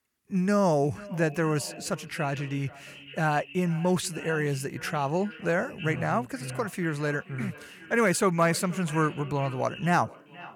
know that there was such a tragedy uh, in most of the areas that you travel there right mm-hmm. now because it's quite mm-hmm. a few years later mm-hmm. anyway so my assumptions were, were blown out of the water now